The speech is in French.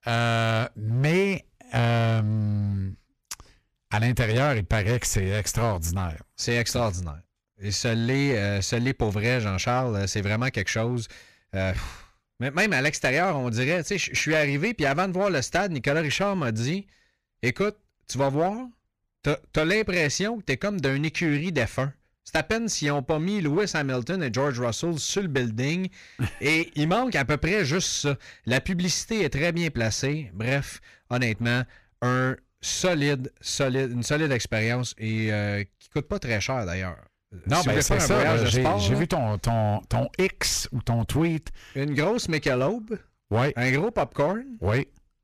Euh, mais euh, à l'intérieur, il paraît que c'est extraordinaire. C'est extraordinaire. Et ce lit euh, pauvre, Jean-Charles, c'est vraiment quelque chose. Euh, mais même à l'extérieur, on dirait, tu je suis arrivé. Puis avant de voir le stade, Nicolas Richard m'a dit, écoute, tu vas voir, tu as l'impression que tu es comme d'un écurie défunt c'est à peine s'ils si n'ont pas mis Lewis Hamilton et George Russell sur le building. Et il manque à peu près juste ça. La publicité est très bien placée. Bref, honnêtement, un solide, solide, une solide expérience et euh, qui ne coûte pas très cher d'ailleurs. Non, mais si ben c'est faire ça, là, sport, j'ai, j'ai là, vu ton, ton, ton X ou ton tweet. Une grosse Michelobe. Oui. Un gros popcorn. Oui.